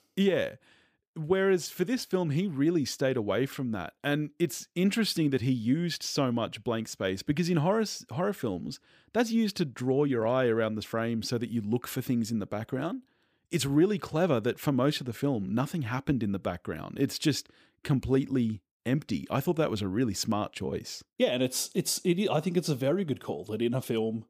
Yeah whereas for this film he really stayed away from that and it's interesting that he used so much blank space because in horror horror films that's used to draw your eye around the frame so that you look for things in the background it's really clever that for most of the film nothing happened in the background it's just completely empty i thought that was a really smart choice yeah and it's it's it, i think it's a very good call that in a film